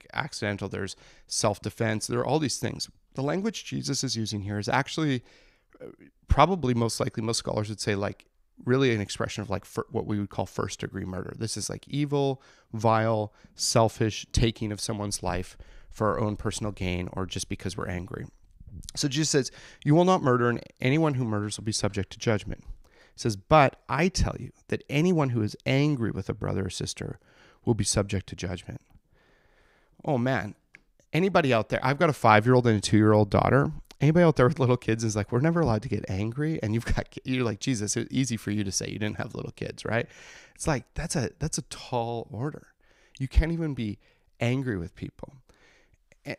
accidental, there's self defense, there are all these things. The language Jesus is using here is actually probably most likely, most scholars would say, like really an expression of like what we would call first degree murder. This is like evil, vile, selfish taking of someone's life for our own personal gain or just because we're angry so jesus says you will not murder and anyone who murders will be subject to judgment he says but i tell you that anyone who is angry with a brother or sister will be subject to judgment oh man anybody out there i've got a five-year-old and a two-year-old daughter anybody out there with little kids is like we're never allowed to get angry and you've got you're like jesus it's easy for you to say you didn't have little kids right it's like that's a that's a tall order you can't even be angry with people